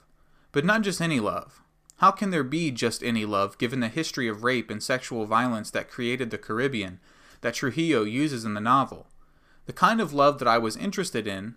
But not just any love. How can there be just any love, given the history of rape and sexual violence that created the Caribbean, that Trujillo uses in the novel? The kind of love that I was interested in,